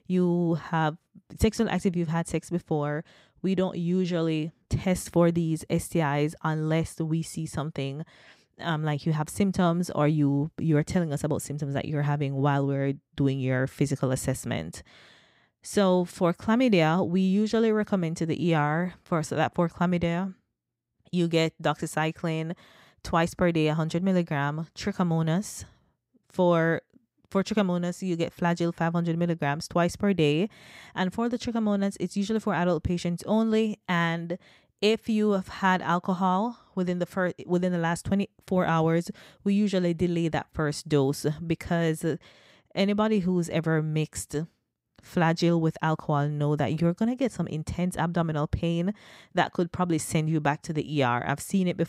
you have sexually active, you've had sex before. We don't usually test for these STIs unless we see something. Um, like you have symptoms, or you you are telling us about symptoms that you're having while we're doing your physical assessment. So for chlamydia, we usually recommend to the ER for so that. For chlamydia, you get doxycycline twice per day, 100 milligram. Trichomonas for for trichomonas, you get flagyl 500 milligrams twice per day. And for the trichomonas, it's usually for adult patients only. And if you have had alcohol. Within the, first, within the last 24 hours, we usually delay that first dose because anybody who's ever mixed Flagyl with alcohol know that you're going to get some intense abdominal pain that could probably send you back to the ER. I've seen it